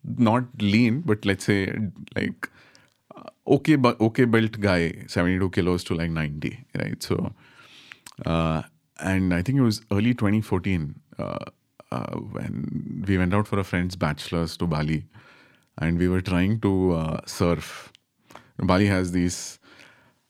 not lean but let's say like okay okay belt guy 72 kilos to like 90 right so uh, and i think it was early 2014 uh, uh, when we went out for a friend's bachelor's to bali and we were trying to uh, surf bali has these